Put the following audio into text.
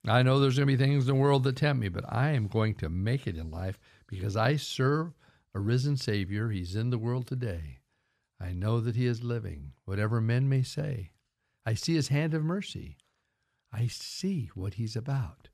I know there's going to be things in the world that tempt me, but I am going to make it in life because I serve a risen Savior. He's in the world today. I know that He is living, whatever men may say. I see His hand of mercy, I see what He's about.